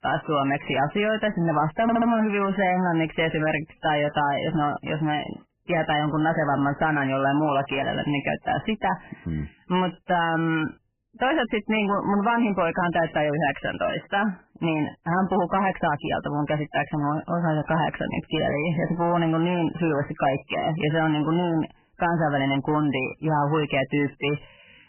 suomeksi asioita. Sitten ne vastaa mulle hyvin usein englanniksi esimerkiksi, tai jotain, jos, ne on, jos ne tietää jonkun nasevamman sanan jollain muulla kielellä, niin ne käyttää sitä, mm. mutta... Toisaalta sitten niin mun vanhin poikahan täyttää jo 19, niin hän puhuu kahdeksaa kieltä mun käsittääkseni. Oikohan se kahdeksan niitä kieliä? Ja se puhuu niin, niin sujuvasti kaikkea. Ja se on niin, kun niin kansainvälinen kundi, ja huikea tyyppi.